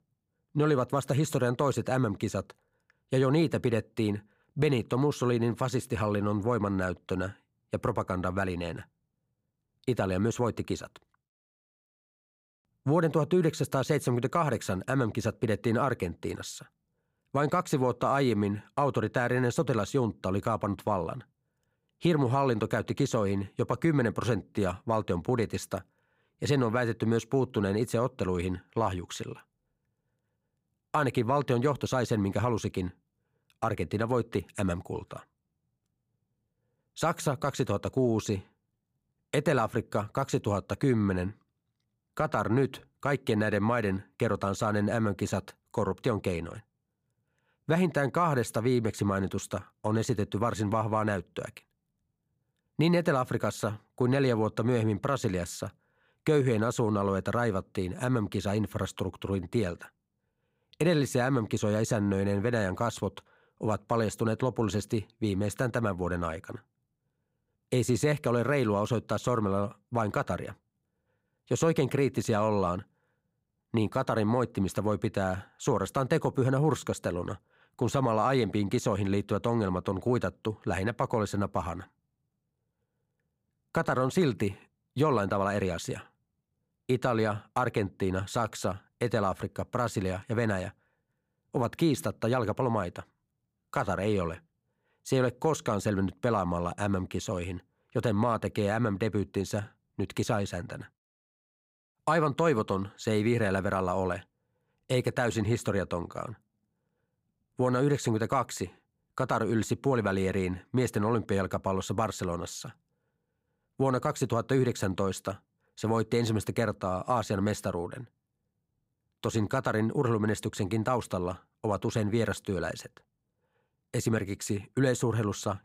Ne olivat vasta historian toiset MM-kisat, ja jo niitä pidettiin Benito Mussolinin fasistihallinnon voimannäyttönä ja propagandan välineenä. Italia myös voitti kisat. Vuoden 1978 MM-kisat pidettiin Argentiinassa. Vain kaksi vuotta aiemmin autoritäärinen sotilasjuntta oli kaapannut vallan. Hirmuhallinto käytti kisoihin jopa 10 prosenttia valtion budjetista, ja sen on väitetty myös puuttuneen itseotteluihin lahjuksilla. Ainakin valtionjohto sai sen, minkä halusikin. Argentiina voitti MM-kultaa. Saksa 2006. Etelä-Afrikka 2010. Katar nyt, kaikkien näiden maiden, kerrotaan saaneen MM-kisat korruption keinoin. Vähintään kahdesta viimeksi mainitusta on esitetty varsin vahvaa näyttöäkin. Niin Etelä-Afrikassa kuin neljä vuotta myöhemmin Brasiliassa köyhien asuinalueita raivattiin MM-kisainfrastruktuurin tieltä. Edellisiä MM-kisoja isännöineen Venäjän kasvot ovat paljastuneet lopullisesti viimeistään tämän vuoden aikana. Ei siis ehkä ole reilua osoittaa sormella vain Kataria. Jos oikein kriittisiä ollaan, niin Katarin moittimista voi pitää suorastaan tekopyhänä hurskasteluna, kun samalla aiempiin kisoihin liittyvät ongelmat on kuitattu lähinnä pakollisena pahana. Katar on silti jollain tavalla eri asia. Italia, Argentiina, Saksa, Etelä-Afrikka, Brasilia ja Venäjä ovat kiistatta jalkapalomaita. Katar ei ole. Se ei ole koskaan selvinnyt pelaamalla MM-kisoihin, joten maa tekee MM-debyyttinsä nyt kisaisäntänä. Aivan toivoton se ei vihreällä verällä ole, eikä täysin historiatonkaan. Vuonna 1992 Katar ylsi puolivälieriin miesten olympialkapallossa Barcelonassa. Vuonna 2019 se voitti ensimmäistä kertaa Aasian mestaruuden. Tosin Katarin urheilumenestyksenkin taustalla ovat usein vierastyöläiset. Esimerkiksi yleisurheilussa,